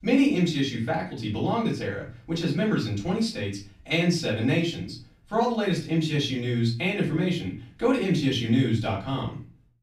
many mtsu faculty belong to terra which has members in 20 states and seven nations for all the latest mtsu news and information go to mtsunews.com